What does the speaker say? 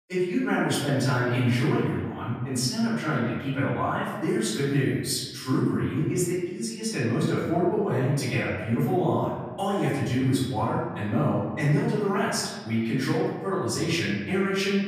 if you'd rather spend time enjoying your lawn instead of trying to keep it alive, there's good news. True Green is the easiest and most affordable way to get a beautiful lawn. All you have to do is water and mow, and they'll do the rest: weed control, fertilization, aeration,